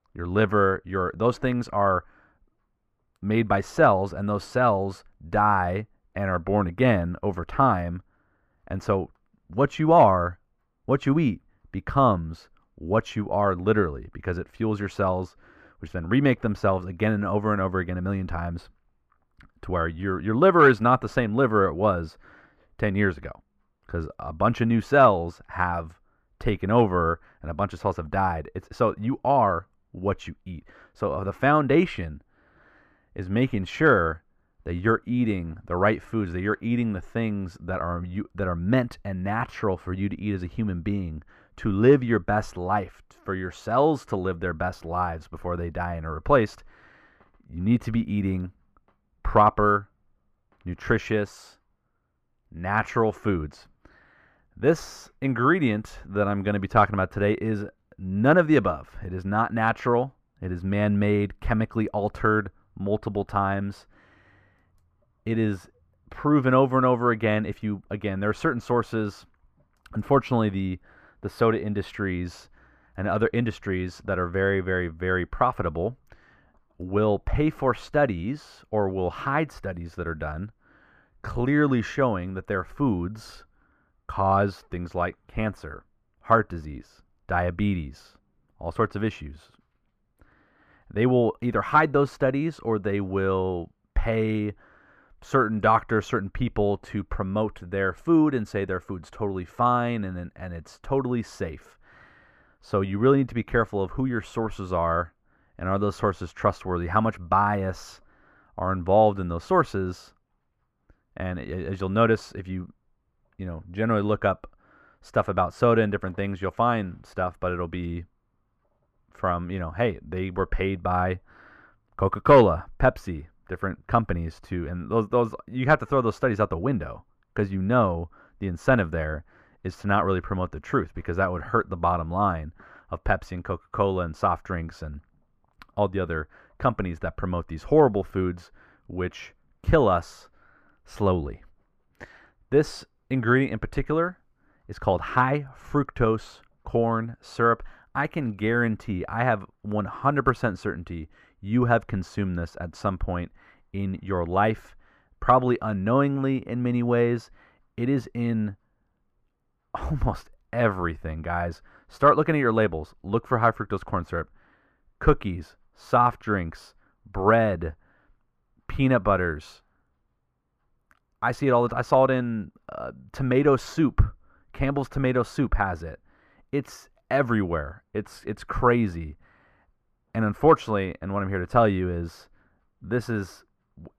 your liver your those things are made by cells and those cells die and are born again over time and so what you are what you eat becomes what you are literally, because it fuels your cells, which then remake themselves again and over and over again a million times, to where your your liver is not the same liver it was ten years ago. Because a bunch of new cells have taken over and a bunch of cells have died. It's so you are what you eat. So the foundation is making sure that you're eating the right foods that you're eating the things that are you, that are meant and natural for you to eat as a human being to live your best life for your cells to live their best lives before they die and are replaced you need to be eating proper nutritious natural foods this ingredient that I'm going to be talking about today is none of the above it is not natural it is man-made chemically altered multiple times it is proven over and over again. If you, again, there are certain sources, unfortunately, the, the soda industries and other industries that are very, very, very profitable will pay for studies or will hide studies that are done clearly showing that their foods cause things like cancer, heart disease, diabetes, all sorts of issues. They will either hide those studies or they will pay certain doctors, certain people to promote their food and say their food's totally fine and and it's totally safe. So you really need to be careful of who your sources are and are those sources trustworthy? How much bias are involved in those sources? And as you'll notice if you you know generally look up stuff about soda and different things, you'll find stuff but it'll be from, you know, hey, they were paid by Coca-Cola, Pepsi, Different companies to, and those, those, you have to throw those studies out the window because you know the incentive there is to not really promote the truth because that would hurt the bottom line of Pepsi and Coca Cola and soft drinks and all the other companies that promote these horrible foods which kill us slowly. This ingredient in particular is called high fructose corn syrup I can guarantee I have 100% certainty you have consumed this at some point in your life probably unknowingly in many ways it is in almost everything guys start looking at your labels look for high fructose corn syrup cookies soft drinks bread peanut butters I see it all the, I saw it in uh, tomato soup Campbell's tomato soup has it it's everywhere it's it's crazy and unfortunately and what i'm here to tell you is this is